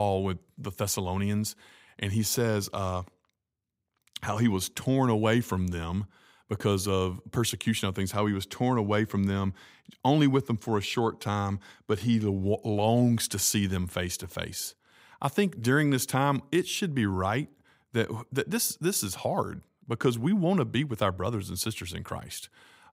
with the Thessalonians, and he says. uh, how he was torn away from them because of persecution of things, how he was torn away from them, only with them for a short time, but he longs to see them face to face. I think during this time, it should be right that, that this, this is hard because we want to be with our brothers and sisters in Christ.